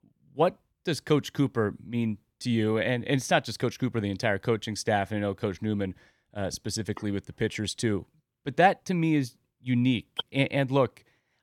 What does Coach Cooper mean to you? And, and it's not just Coach Cooper, the entire coaching staff, and I know Coach Newman uh, specifically with the pitchers too. But that to me is unique. And, and look,